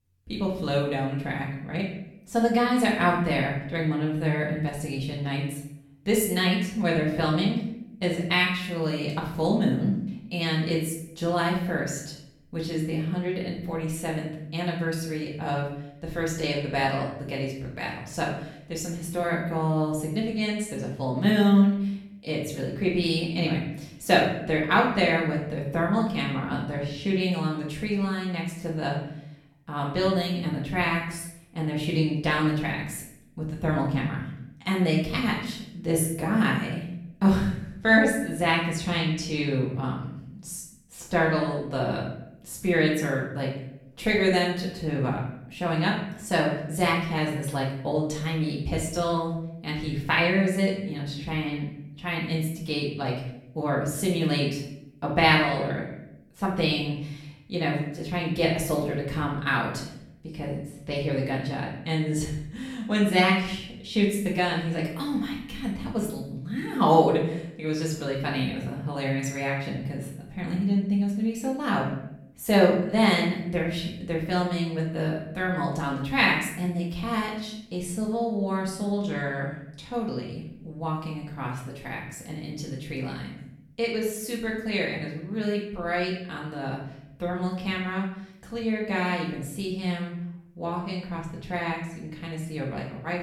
People flow down a track, right? So the guys are out there during one of their investigation nights. This night where they're filming is actually a full moon, and it's July 1st. Which is the 147th anniversary of the first day of the battle, the Gettysburg Battle. So there's some historical significance. There's a full moon. It's really creepy. Anyway, so they're out there with their thermal camera. They're shooting along the tree line next to the um, building and the tracks, and they're shooting down the tracks with the thermal camera. And they catch this guy. Oh, first, Zach is trying to um, s- startle the spirits or like trigger them to, to uh, showing up so Zach has this like old timey pistol and he fires it you know to try and try and instigate like or simulate a battle or something you know to try and get a soldier to come out because they hear the gunshot and when Zach sh- shoots the gun he's like oh my god that was loud it was just really funny it was a hilarious reaction because apparently he didn't think it was gonna be so loud. So then they're, sh- they're filming with the thermal down the tracks and they catch a Civil War soldier totally walking across the tracks and into the tree line. It was super clear and is really bright on the thermal camera. Clear guy, you can see him walking across the tracks. You can kind of see a, like a